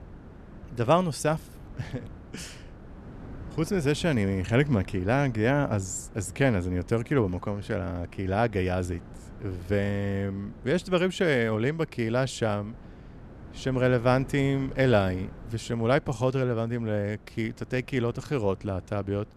נוסף, חוץ מזה שאני חלק מהקהילה הגאה, אז, אז כן, אז אני יותר כאילו במקום של הקהילה הגייזית. ו... ויש דברים שעולים בקהילה שם, שהם רלוונטיים אליי, ושהם אולי פחות רלוונטיים לתתי לקה... קהילות אחרות, להט"ביות.